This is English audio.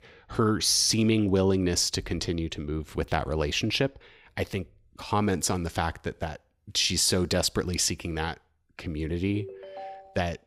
her seeming willingness to continue to move with that relationship, I think comments on the fact that that she's so desperately seeking that community that